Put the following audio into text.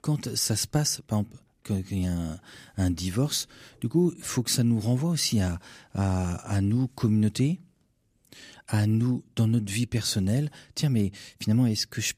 quand ça se passe par exemple qu'il y a un, un divorce du coup il faut que ça nous renvoie aussi à à à nous communauté à nous dans notre vie personnelle tiens mais finalement est-ce que je